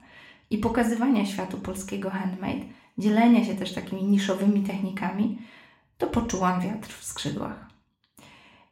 i pokazywania światu polskiego handmade, dzielenia się też takimi niszowymi technikami, to poczułam wiatr w skrzydłach.